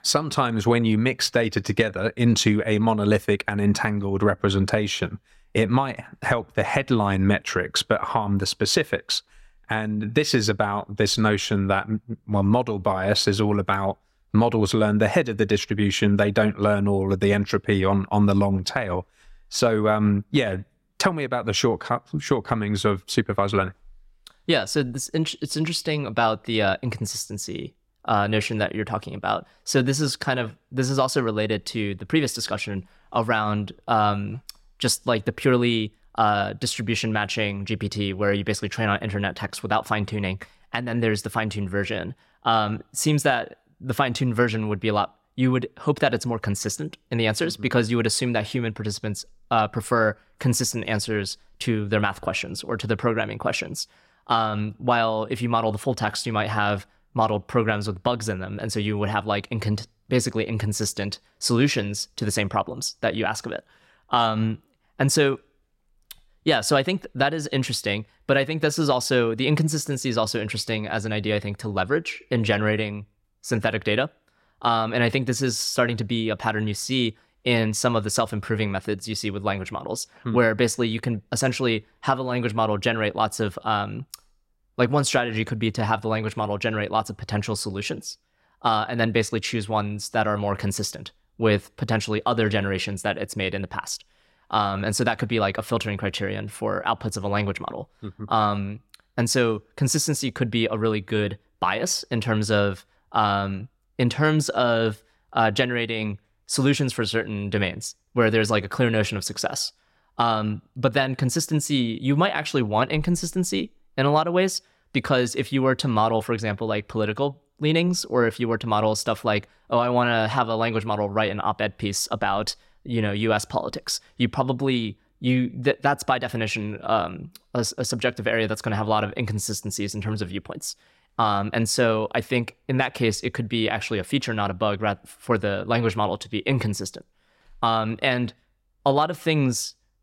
Sometimes, when you mix data together into a monolithic and entangled representation, it might help the headline metrics but harm the specifics. And this is about this notion that, well, model bias is all about models learn the head of the distribution, they don't learn all of the entropy on on the long tail. So, um, yeah, tell me about the shortcomings of supervised learning. Yeah, so this, it's interesting about the uh, inconsistency. Uh, notion that you're talking about so this is kind of this is also related to the previous discussion around um, just like the purely uh, distribution matching gpt where you basically train on internet text without fine-tuning and then there's the fine-tuned version um, seems that the fine-tuned version would be a lot you would hope that it's more consistent in the answers mm-hmm. because you would assume that human participants uh, prefer consistent answers to their math questions or to the programming questions um, while if you model the full text you might have model programs with bugs in them and so you would have like incon- basically inconsistent solutions to the same problems that you ask of it um, and so yeah so i think th- that is interesting but i think this is also the inconsistency is also interesting as an idea i think to leverage in generating synthetic data um, and i think this is starting to be a pattern you see in some of the self-improving methods you see with language models mm-hmm. where basically you can essentially have a language model generate lots of um, like one strategy could be to have the language model generate lots of potential solutions, uh, and then basically choose ones that are more consistent with potentially other generations that it's made in the past. Um, and so that could be like a filtering criterion for outputs of a language model. Mm-hmm. Um, and so consistency could be a really good bias in terms of um, in terms of uh, generating solutions for certain domains where there's like a clear notion of success. Um, but then consistency, you might actually want inconsistency in a lot of ways because if you were to model for example like political leanings or if you were to model stuff like oh i want to have a language model write an op-ed piece about you know us politics you probably you th- that's by definition um, a, a subjective area that's going to have a lot of inconsistencies in terms of viewpoints um, and so i think in that case it could be actually a feature not a bug for the language model to be inconsistent um, and a lot of things